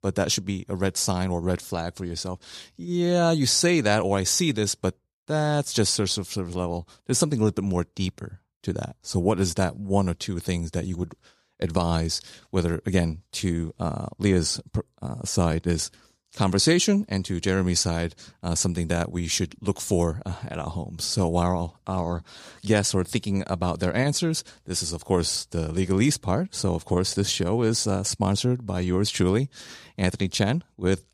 but that should be a red sign or red flag for yourself. Yeah, you say that, or I see this, but that's just surface level. There's something a little bit more deeper to that. So, what is that one or two things that you would advise? Whether, again, to uh, Leah's uh, side, is conversation and to jeremy's side uh, something that we should look for uh, at our homes so while our guests are thinking about their answers this is of course the legalese part so of course this show is uh, sponsored by yours truly anthony chen with